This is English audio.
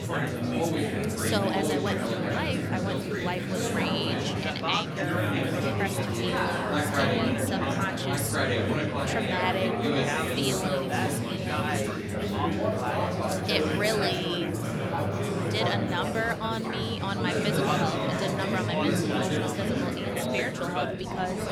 So, as I went through life, I went through life with rage and anger and repressed feelings and subconscious traumatic feelings. And it really did a number on me on my physical health. It did a number on my mental, emotional, physical, and spiritual health because